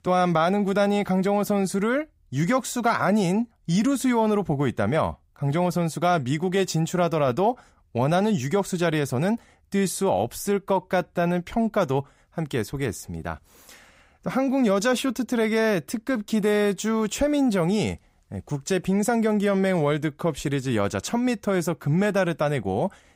많은 구단이 강정호 선수를 유격수가 아닌 이루수 요원으로 보고 있다며 강정호 선수가 미국에 진출하더라도 원하는 유격수 자리에서는 뛸수 없을 것 같다는 평가도 함께 소개했습니다. 한국 여자 쇼트트랙의 특급 기대주 최민정이 국제 빙상 경기연맹 월드컵 시리즈 여자 1000m에서 금메달을 따내고